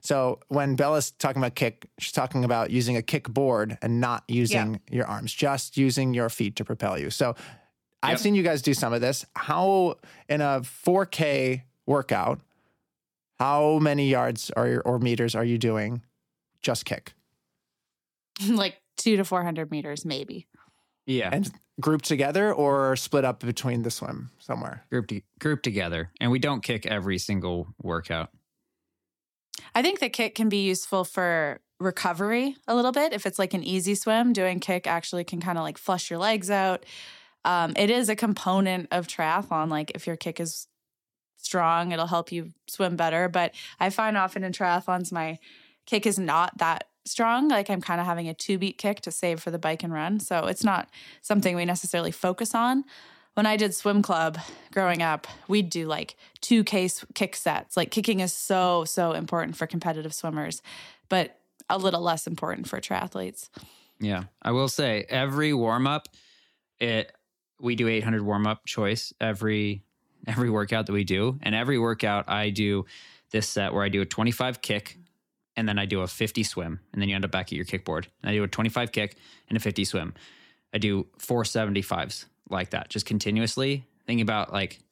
So, when Bella's talking about kick, she's talking about using a kick board and not using yep. your arms, just using your feet to propel you. So, I've yep. seen you guys do some of this. How, in a 4K workout, how many yards or, or meters are you doing just kick? Like two to four hundred meters, maybe. Yeah, and group together or split up between the swim somewhere. Group t- group together, and we don't kick every single workout. I think the kick can be useful for recovery a little bit. If it's like an easy swim, doing kick actually can kind of like flush your legs out. Um, it is a component of triathlon. Like if your kick is strong, it'll help you swim better. But I find often in triathlons, my kick is not that strong like I'm kind of having a two beat kick to save for the bike and run so it's not something we necessarily focus on when I did swim club growing up we'd do like 2 case kick sets like kicking is so so important for competitive swimmers but a little less important for triathletes yeah i will say every warm up it we do 800 warm up choice every every workout that we do and every workout i do this set where i do a 25 kick and then i do a 50 swim and then you end up back at your kickboard and i do a 25 kick and a 50 swim i do 475s like that just continuously thinking about like